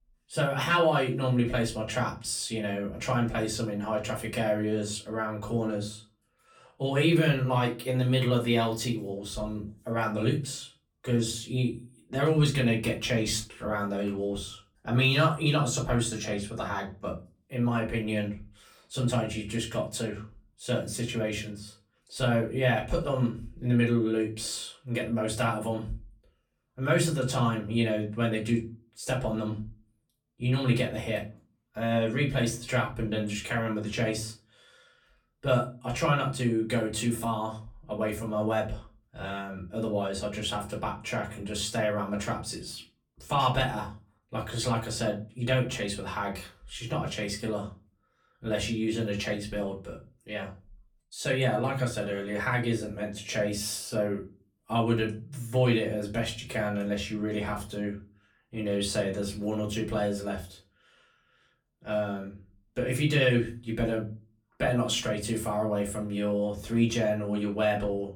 so how i normally place my traps you know i try and place them in high traffic areas around corners or even like in the middle of the lt walls on around the loops because they're always going to get chased around those walls I mean, you're not, you're not supposed to chase with a hag, but in my opinion, sometimes you've just got to certain situations. So, yeah, put them in the middle of the loops and get the most out of them. And most of the time, you know, when they do step on them, you normally get the hit. Uh, replace the trap and then just carry on with the chase. But I try not to go too far away from my web. Um, Otherwise, I just have to backtrack and just stay around my traps. It's far better because like, like I said you don't chase with hag she's not a chase killer unless you're using a chase build but yeah so yeah like I said earlier hag isn't meant to chase so I would avoid it as best you can unless you really have to you know say there's one or two players left um but if you do you better, better not stray too far away from your 3 gen or your web or